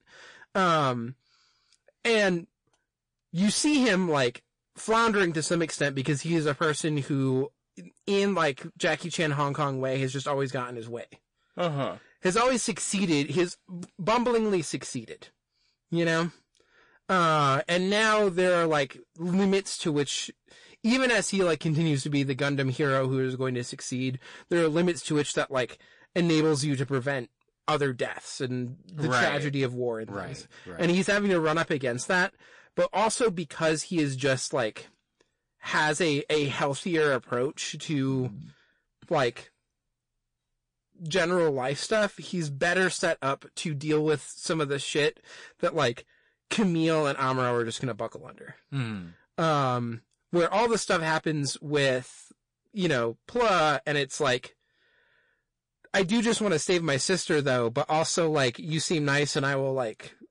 Um and you see him like floundering to some extent because he's a person who in like Jackie Chan Hong Kong way, has just always gotten his way. Uh huh. Has always succeeded. He has bumblingly succeeded, you know. Uh and now there are like limits to which, even as he like continues to be the Gundam hero who is going to succeed, there are limits to which that like enables you to prevent other deaths and the right. tragedy of war and things. Right, right. And he's having to run up against that, but also because he is just like. Has a, a healthier approach to like general life stuff, he's better set up to deal with some of the shit that like Camille and Amara are just gonna buckle under. Mm. Um, where all this stuff happens with you know, pla, and it's like, I do just want to save my sister though, but also like, you seem nice, and I will like